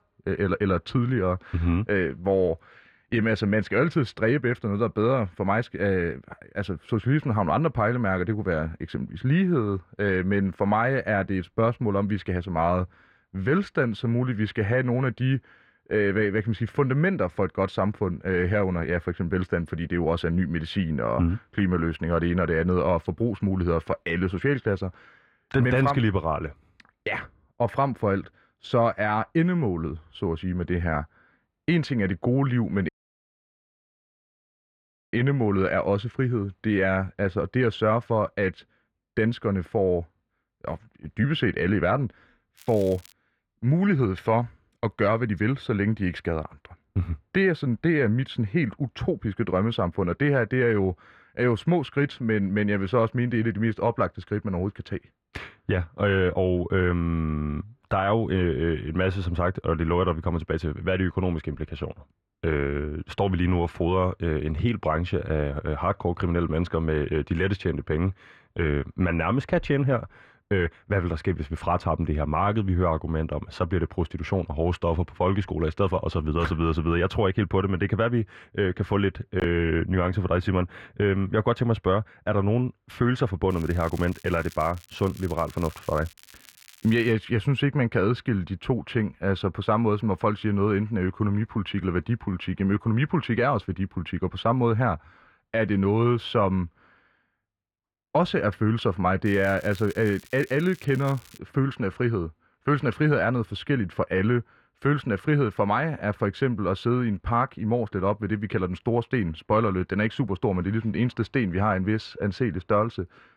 eller, eller tidligere, mm-hmm. uh, hvor jamen, altså, man skal altid stræbe efter noget, der er bedre. For mig skal, uh, altså, socialismen har socialismen nogle andre pejlemærker. Det kunne være eksempelvis lighed, uh, men for mig er det et spørgsmål om, vi skal have så meget velstand som muligt. Vi skal have nogle af de. Æh, hvad, hvad kan man sige, fundamenter for et godt samfund øh, herunder. Ja, for eksempel velstand, fordi det jo også er ny medicin og mm. klimaløsning og det ene og det andet, og forbrugsmuligheder for alle socialklasser. Den men danske frem... liberale. Ja, og frem for alt så er endemålet, så at sige, med det her. En ting er det gode liv, men indemålet er også frihed. Det er altså det at sørge for, at danskerne får, og dybest set alle i verden, får mulighed for at gøre, hvad de vil, så længe de ikke skader andre. Det er sådan, det er mit sådan helt utopiske drømmesamfund, og det her det er, jo, er jo små skridt, men, men jeg vil så også mene, at det er et af de mest oplagte skridt, man overhovedet kan tage. Ja, og, og øhm, der er jo øh, en masse, som sagt, og det lover der. at vi kommer tilbage til, hvad er de økonomiske implikationer? Øh, står vi lige nu og fodrer øh, en hel branche af hardcore kriminelle mennesker med øh, de lettest tjente penge, øh, man nærmest kan tjene her? hvad vil der ske, hvis vi fratager dem det her marked, vi hører argument om, så bliver det prostitution og hårde stoffer på folkeskoler i stedet for, og så videre, så videre, så videre. Jeg tror ikke helt på det, men det kan være, at vi øh, kan få lidt øh, nuance for dig, Simon. Øh, jeg kunne godt tænke mig at spørge, er der nogen følelser forbundet med det her argument, eller er det bare sund liberal fornuft for dig? Jamen jeg, jeg, jeg synes ikke, man kan adskille de to ting, altså på samme måde, som når folk siger noget enten er økonomipolitik eller værdipolitik. Jamen, økonomipolitik er også værdipolitik, og på samme måde her er det noget, som også er følelser for mig, det er, altså, at alle kender følelsen af frihed. Følelsen af frihed er noget forskelligt for alle. Følelsen af frihed for mig er for eksempel at sidde i en park i Mors op ved det, vi kalder den store sten. Spoilerlød, den er ikke super stor, men det er ligesom den eneste sten, vi har en vis anseelig størrelse.